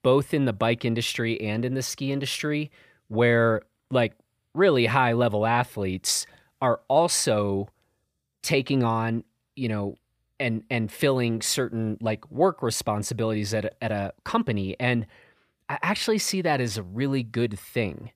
both in the bike industry and in the ski industry, where like. Really high level athletes are also taking on you know and and filling certain like work responsibilities at a, at a company and I actually see that as a really good thing